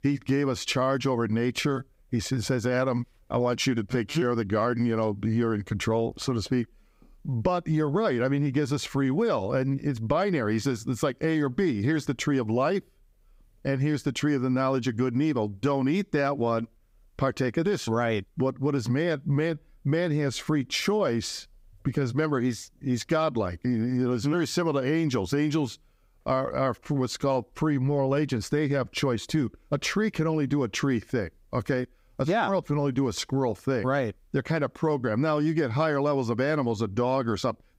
he gave us charge over nature he says adam I want you to take care of the garden, you know, you're in control, so to speak. But you're right. I mean, he gives us free will and it's binary. He says, it's like A or B. Here's the tree of life, and here's the tree of the knowledge of good and evil. Don't eat that one. Partake of this Right. What what is man man, man has free choice because remember he's he's godlike. He, you know, it's very similar to angels. Angels are for what's called free moral agents. They have choice too. A tree can only do a tree thing, okay? A yeah. squirrel can only do a squirrel thing. Right, they're kind of programmed. Now you get higher levels of animals, a dog or